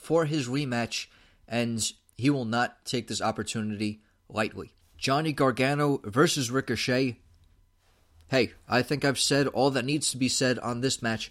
for his rematch and he will not take this opportunity lightly. Johnny Gargano versus Ricochet. Hey, I think I've said all that needs to be said on this match.